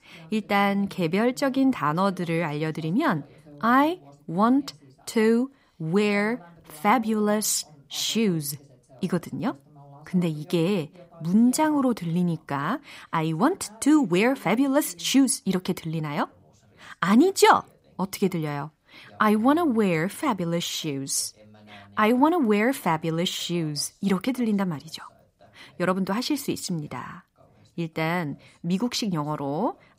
일단 개별적인 단어들을 알려드리면 I want to. wear fabulous shoes 이거든요 근데 이게 문장으로 들리니까 I want to wear fabulous shoes 이렇게 들리나요 아니죠 어떻게 들려요 I wanna wear fabulous shoes I wanna wear fabulous shoes 이렇게 들린단 말이죠 여러분도 하실 수 있습니다 일단 미국식 영어로